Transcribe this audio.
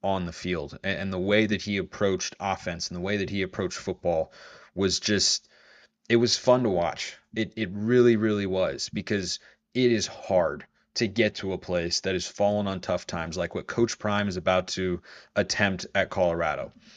on the field. And, and the way that he approached offense and the way that he approached football was just, it was fun to watch. It, it really, really was because it is hard. To get to a place that has fallen on tough times, like what Coach Prime is about to attempt at Colorado,